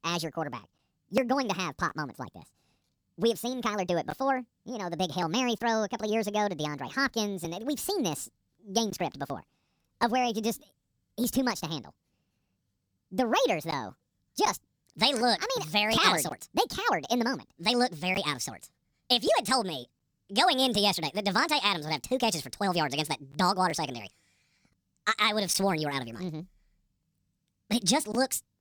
as your quarterback, you're going to have pop moments like this. We have seen Kyler do it before, you know, the big Hail Mary throw a couple of years ago to DeAndre Hopkins and we've seen this game script before of where you he just he's too much to handle. The Raiders though, just they look I mean, very coward. out of sorts. They cowered in the moment. They look very out of sorts. If you had told me going into yesterday that Devontae Adams would have two catches for 12 yards against that dog water secondary, I, I would have sworn you were out of your mind. Mm-hmm. But it just looks